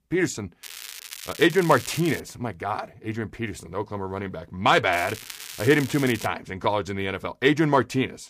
Peterson. Uh, Adrian Martinez. Oh, my God. Adrian Peterson, the Oklahoma running back. My bad. I hit him too many times in college in the NFL. Adrian Martinez.